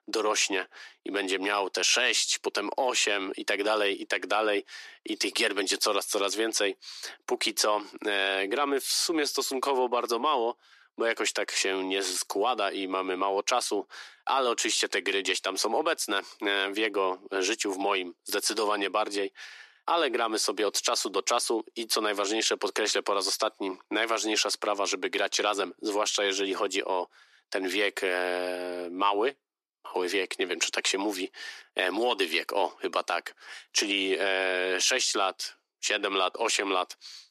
dorośnie i będzie miał te 6, potem 8 i tak dalej, i tak dalej. I tych gier będzie coraz, coraz więcej. Póki co e, gramy w sumie stosunkowo bardzo mało. Bo jakoś tak się nie składa i mamy mało czasu, ale oczywiście te gry gdzieś tam są obecne w jego życiu, w moim zdecydowanie bardziej, ale gramy sobie od czasu do czasu i co najważniejsze, podkreślę po raz ostatni: najważniejsza sprawa, żeby grać razem, zwłaszcza jeżeli chodzi o ten wiek mały, mały wiek, nie wiem czy tak się mówi, młody wiek, o chyba tak, czyli 6 lat, 7 lat, 8 lat.